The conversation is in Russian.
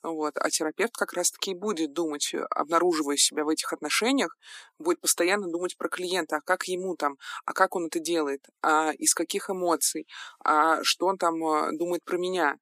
Вот. А терапевт как раз-таки и будет думать, обнаруживая себя в этих отношениях, будет постоянно думать про клиента, а как ему там, а как он это делает, а из каких эмоций, а что он там думает про меня,